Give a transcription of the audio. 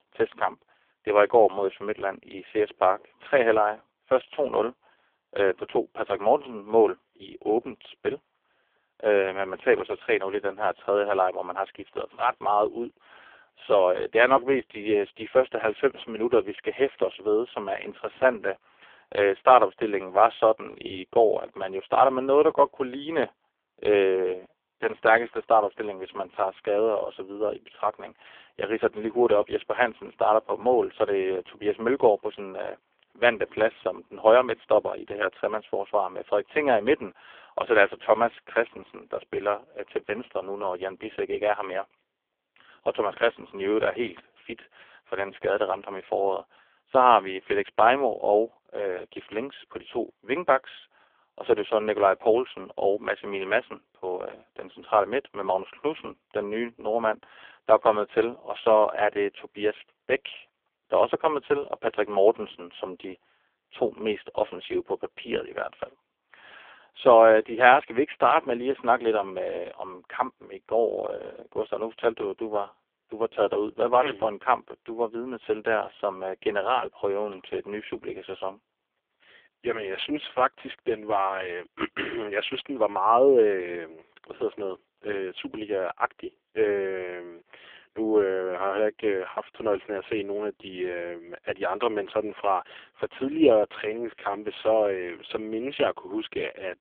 testkamp. Det var i går mod Fremøtteland i CS Park. Tre halvleje. Først 2-0 på to Patrick Mortensen mål i åbent spil. men man taber så 3-0 i den her tredje halvleg, hvor man har skiftet ret meget ud. Så det er nok vist de, de første 90 minutter, vi skal hæfte os ved, som er interessante. eh startopstillingen var sådan i går, at man jo starter med noget, der godt kunne ligne... den stærkeste startopstilling, hvis man tager skader og så videre i betragtning. Jeg riser den lige hurtigt op. Jesper Hansen starter på mål. Så er det Tobias Mølgaard på sin, vandt plads, som den højre midtstopper i det her tremandsforsvar med Frederik Tinger i midten. Og så er det altså Thomas Christensen, der spiller til venstre nu, når Jan Bissek ikke er her mere. Og Thomas Christensen i øvrigt er helt fit for den skade, der ramte ham i foråret. Så har vi Felix Beimo og øh, gift Links på de to wingbacks Og så er det så Nikolaj Poulsen og Massimil Madsen på øh, den centrale midt med Magnus Knudsen, den nye nordmand, der er kommet til. Og så er det Tobias Bæk der også er kommet til, og Patrick Mortensen, som de to mest offensive på papiret i hvert fald. Så øh, de her skal vi ikke starte med lige at snakke lidt om, øh, om kampen i går. Øh, Gustav, nu fortalte du, at du var, du var taget derud. Hvad var mm. det for en kamp, du var vidne til der som øh, generalprøven til et nye Superliga-sæson? Jamen, jeg synes faktisk, den var øh, jeg synes den var meget øh, hvad hedder noget, øh, Superliga-agtig. Øh, nu øh, har jeg ikke øh, haft fornøjelsen af at se Nogle af de, øh, af de andre Men sådan fra, fra tidligere træningskampe Så, øh, så mindes jeg at kunne huske